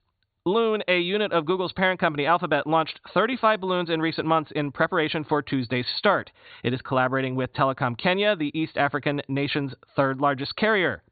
Loon, a unit of Google's parent company, Alphabet, launched 35 balloons in recent months in preparation for Tuesday's start. It is collaborating with Telecom Kenya, the East African nation's third largest carrier.